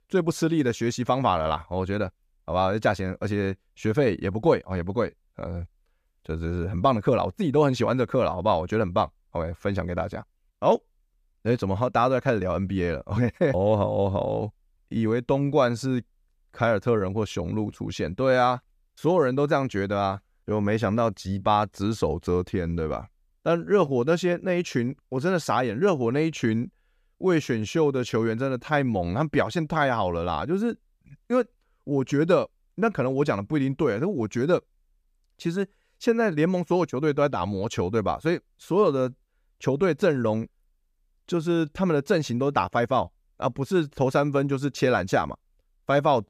最不吃力的学习方法了啦。我觉得，好吧，这价钱而且学费也不贵啊、哦，也不贵，呃。这就是很棒的课了，我自己都很喜欢这课了，好不好？我觉得很棒。OK，分享给大家。哦，哎，怎么好，大家都在开始聊 NBA 了。OK，好哦，好，哦，好哦。以为东冠是凯尔特人或雄鹿出现，对啊，所有人都这样觉得啊。结果没想到吉巴只手遮天，对吧？但热火那些那一群，我真的傻眼。热火那一群未选秀的球员真的太猛，他们表现太好了啦。就是因为我觉得，那可能我讲的不一定对，但我觉得其实。现在联盟所有球队都在打魔球，对吧？所以所有的球队阵容就是他们的阵型都打 five foul，啊，不是投三分就是切篮下嘛，five foul